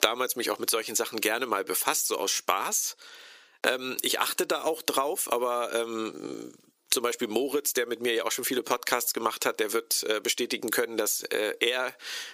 damals mich auch mit solchen Sachen gerne mal befasst so aus Spaß ähm, ich achte da auch drauf aber ähm, zum Beispiel Moritz der mit mir ja auch schon viele Podcasts gemacht hat der wird äh, bestätigen können dass äh, er